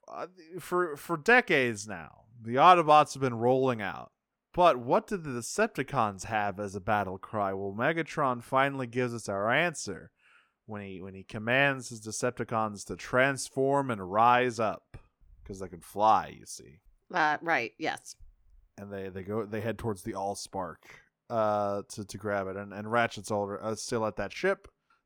Uh, for, for decades now, the Autobots have been rolling out. But what did the Decepticons have as a battle cry? Well, Megatron finally gives us our answer. When he when he commands his Decepticons to transform and rise up, because they can fly, you see. Uh, right. Yes. And they, they go they head towards the Allspark, uh, to, to grab it. And and Ratchet's all, uh, still at that ship.